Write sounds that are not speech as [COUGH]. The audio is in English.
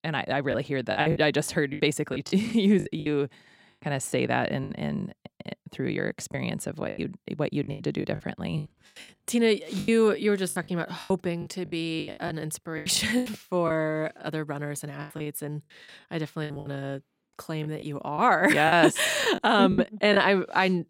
And I, I really hear that I, I just heard basically to use you kind of say that in in through your experience of what you'd what you'd need to do differently. Tina, you you were just talking about hoping to be an inspiration for other runners and athletes and I definitely wanna Claim that you are yes, [LAUGHS] um, and I I